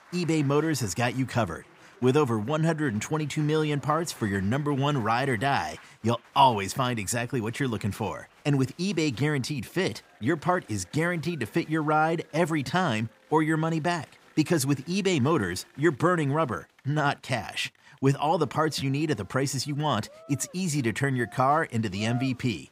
eBay Motors has got you covered. With over 122 million parts for your number one ride or die, you'll always find exactly what you're looking for. And with eBay Guaranteed Fit, your part is guaranteed to fit your ride every time or your money back. Because with eBay Motors, you're burning rubber, not cash. With all the parts you need at the prices you want, it's easy to turn your car into the MVP